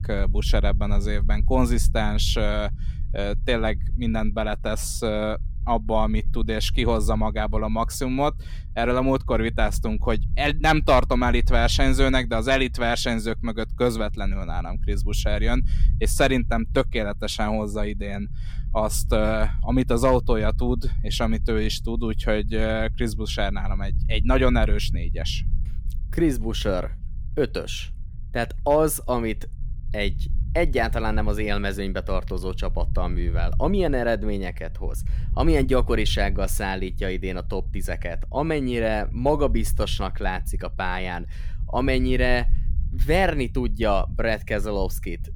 Buser ebben az évben. Konzisztens, tényleg mindent beletesz abba, amit tud, és kihozza magából a maximumot. Erről a múltkor vitáztunk, hogy nem tartom elit versenyzőnek, de az elit versenyzők mögött közvetlenül nálam Chris Busser jön, és szerintem tökéletesen hozza idén azt, amit az autója tud, és amit ő is tud, úgyhogy Chris Busser nálam egy, egy, nagyon erős négyes. Chris Busher, ötös. Tehát az, amit egy Egyáltalán nem az élmezőnybe tartozó csapattal művel. Amilyen eredményeket hoz, amilyen gyakorisággal szállítja idén a top tizeket, amennyire magabiztosnak látszik a pályán, amennyire verni tudja Brad Kezelowskit